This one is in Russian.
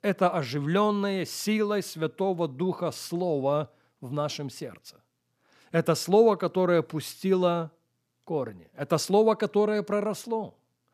Это оживленная силой Святого Духа Слова в нашем сердце. Это слово, которое пустило корни, это слово, которое проросло.